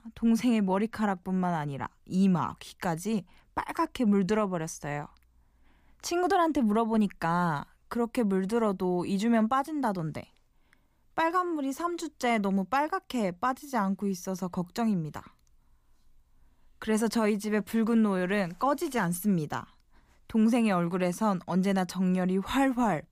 동생의 머리카락뿐만 아니라 이마, 귀까지 빨갛게 물들어 버렸어요. 친구들한테 물어보니까 그렇게 물들어도 2주면 빠진다던데, 빨간 물이 3주째 너무 빨갛게 빠지지 않고 있어서 걱정입니다. 그래서 저희 집의 붉은 노을은 꺼지지 않습니다. 동생의 얼굴에선 언제나 정열이 활활